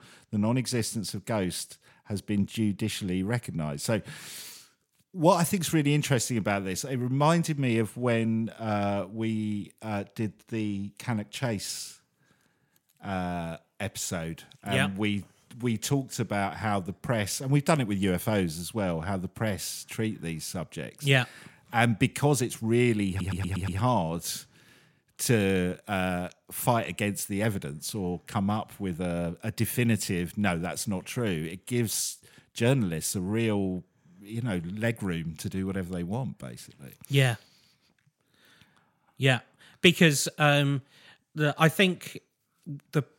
the non-existence of ghosts has been judicially recognised so what i think is really interesting about this it reminded me of when uh, we uh, did the canuck chase uh, episode and yeah. we we talked about how the press, and we've done it with UFOs as well, how the press treat these subjects. Yeah, and because it's really hard to uh, fight against the evidence or come up with a, a definitive "no, that's not true," it gives journalists a real, you know, leg room to do whatever they want, basically. Yeah, yeah, because um, the, I think the.